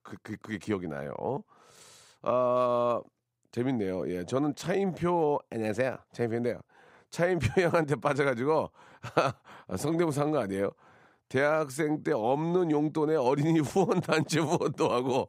그, 그게 기억이 나요 아 어, 재밌네요. 예, 저는 차인표 안녕하세요. 차인표인데요. 차인표 형한테 빠져가지고 성대모사한거 아니에요? 대학생 때 없는 용돈에 어린이 후원 단체 후원도 하고